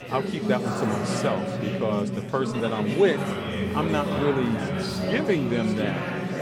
I'll keep that one to myself because the person that I'm with, I'm not really giving them that.